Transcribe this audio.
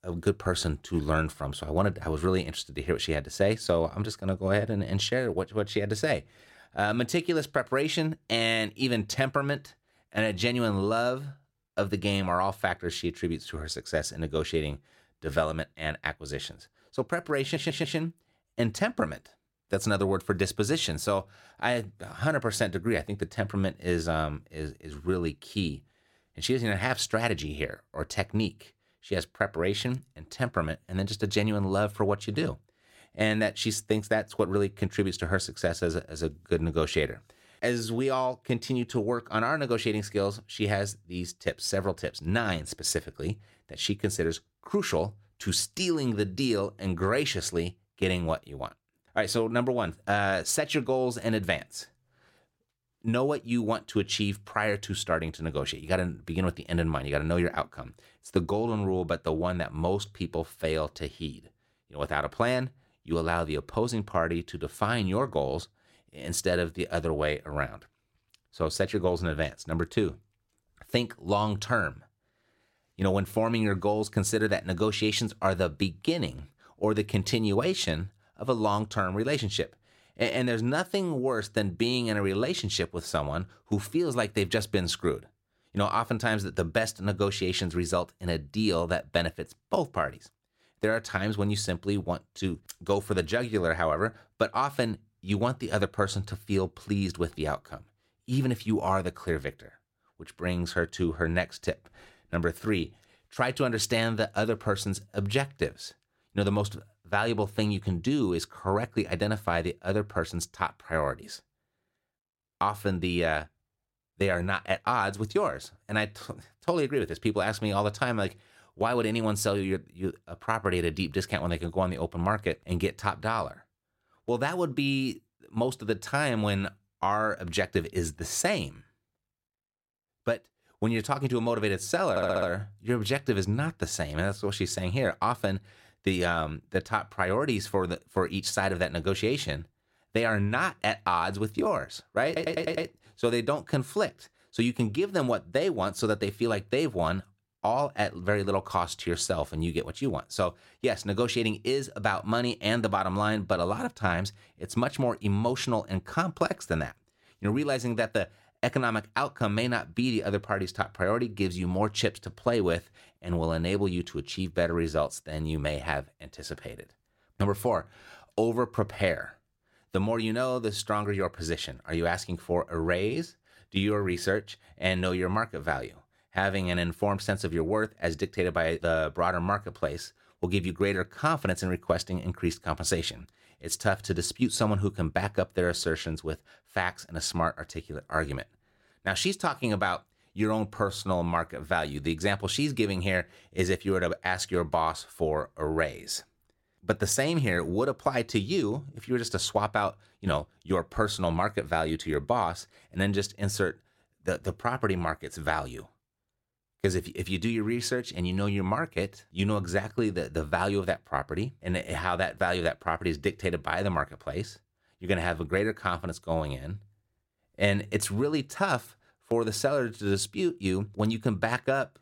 a good person to learn from. so I wanted I was really interested to hear what she had to say. so I'm just gonna go ahead and, and share what, what she had to say. Uh, meticulous preparation and even temperament and a genuine love of the game are all factors she attributes to her success in negotiating development and acquisitions. So preparation and temperament, that's another word for disposition. So I hundred percent agree. I think the temperament is um, is is really key. and she doesn't even have strategy here or technique. She has preparation and temperament, and then just a genuine love for what you do. And that she thinks that's what really contributes to her success as a, as a good negotiator. As we all continue to work on our negotiating skills, she has these tips, several tips, nine specifically, that she considers crucial to stealing the deal and graciously getting what you want. All right, so number one, uh, set your goals in advance know what you want to achieve prior to starting to negotiate. You got to begin with the end in mind, you got to know your outcome. It's the golden rule, but the one that most people fail to heed. You know without a plan, you allow the opposing party to define your goals instead of the other way around. So set your goals in advance. Number two, think long term. You know when forming your goals, consider that negotiations are the beginning or the continuation of a long-term relationship and there's nothing worse than being in a relationship with someone who feels like they've just been screwed. You know, oftentimes that the best negotiations result in a deal that benefits both parties. There are times when you simply want to go for the jugular, however, but often you want the other person to feel pleased with the outcome even if you are the clear victor, which brings her to her next tip. Number 3, try to understand the other person's objectives. You know, the most Valuable thing you can do is correctly identify the other person's top priorities. Often the uh, they are not at odds with yours, and I t- totally agree with this. People ask me all the time, like, "Why would anyone sell you your, a property at a deep discount when they can go on the open market and get top dollar?" Well, that would be most of the time when our objective is the same. But when you're talking to a motivated seller, your objective is not the same, and that's what she's saying here. Often. The um, the top priorities for the for each side of that negotiation, they are not at odds with yours, right? So they don't conflict. So you can give them what they want, so that they feel like they've won, all at very little cost to yourself, and you get what you want. So yes, negotiating is about money and the bottom line, but a lot of times it's much more emotional and complex than that. You know, realizing that the Economic outcome may not be the other party's top priority, gives you more chips to play with and will enable you to achieve better results than you may have anticipated. Number four, over prepare. The more you know, the stronger your position. Are you asking for a raise? Do your research and know your market value. Having an informed sense of your worth, as dictated by the broader marketplace, will give you greater confidence in requesting increased compensation. It's tough to dispute someone who can back up their assertions with facts and a smart articulate argument. Now she's talking about your own personal market value. The example she's giving here is if you were to ask your boss for a raise. But the same here would apply to you if you were just to swap out, you know, your personal market value to your boss and then just insert the, the property market's value. Because if, if you do your research and you know your market, you know exactly the the value of that property and how that value of that property is dictated by the marketplace. You're gonna have a greater confidence going in. And it's really tough for the seller to dispute you when you can back up